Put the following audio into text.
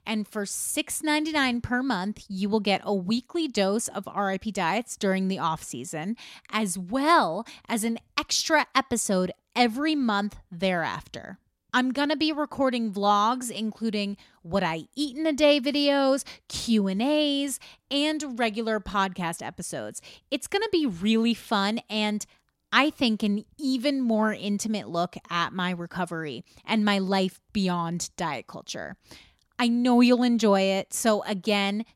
and for $6.99 per month you will get a weekly dose of rip diets during the off season as well as an extra episode every month thereafter i'm gonna be recording vlogs including what i eat in a day videos q&as and regular podcast episodes it's gonna be really fun and i think an even more intimate look at my recovery and my life beyond diet culture i know you'll enjoy it so again